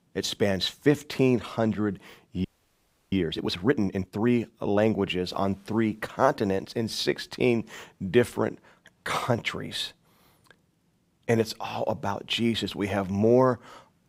It spans 1,500 years. It was written in three languages on three continents in 16 different languages. Countries. And it's all about Jesus. We have more